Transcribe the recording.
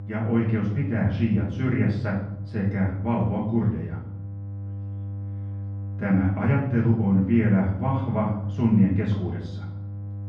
ja oikeus pitää shiiat syrjässä sekä valvoa kurdeja. Tämä ajattelu on vielä vahva sunnien keskuudessa.